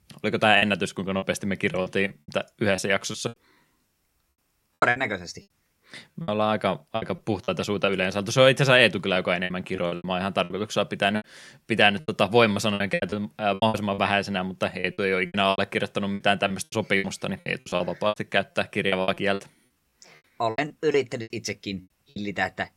Oliko tämä ennätys, kuinka nopeasti me kiroiltiin yhdessä jaksossa? Todennäköisesti. Me ollaan aika, aika puhtaita suuta yleensä, mutta se on itse asiassa Eetu kyllä joka enemmän kiroilee. Mä oon ihan tarkoituksena pitänyt, pitänyt tota, voimasanoja käyty mahdollisimman vähäisenä, mutta Eetu ei ole ikinä allekirjoittanut mitään tämmöistä sopimusta, niin Eetu saa vapaasti käyttää kirjavaa kieltä. Olen yrittänyt itsekin hillitä, että